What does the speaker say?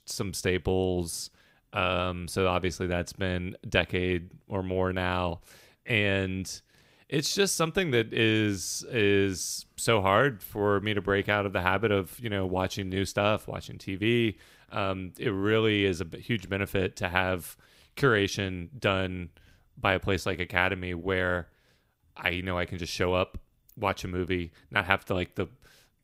some staples. Um, so obviously, that's been a decade or more now, and it's just something that is is so hard for me to break out of the habit of you know watching new stuff, watching TV. Um, it really is a huge benefit to have curation done by a place like Academy, where I know I can just show up, watch a movie, not have to like the